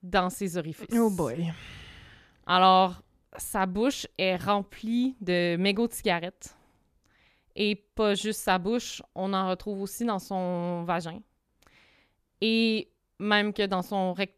dans ses orifices. Oh boy. Alors, sa bouche est remplie de mégots de cigarettes. Et pas juste sa bouche, on en retrouve aussi dans son vagin. Et même que dans son